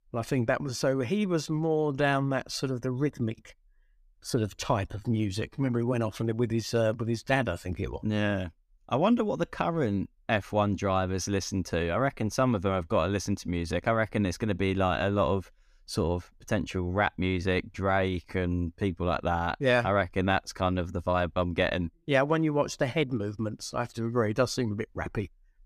Well, I think that was so. He was more down that sort of the rhythmic sort of type of music. Remember, he went off and with, uh, with his dad, I think it was. Yeah. I wonder what the current F1 drivers listen to. I reckon some of them have got to listen to music. I reckon it's going to be like a lot of sort of potential rap music, Drake and people like that. Yeah. I reckon that's kind of the vibe I'm getting. Yeah, when you watch the head movements, I have to agree, it does seem a bit rappy.